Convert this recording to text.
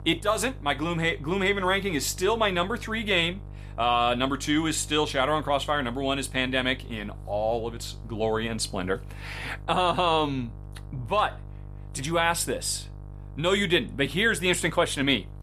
It doesn't. My Gloomhaven ranking is still my number three game. Uh, number two is still Shadow on Crossfire. Number one is Pandemic in all of its glory and splendor. Um, but did you ask this? No, you didn't. But here's the interesting question to me: